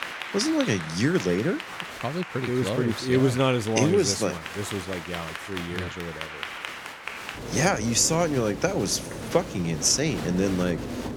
Wasn't it like a year later? It probably pretty it close. Was pretty, yeah. It was not as long it as was this like, one. This was like, yeah, like three years yeah. or whatever. Yeah, you saw it and you're like, that was. Fucking insane, and then like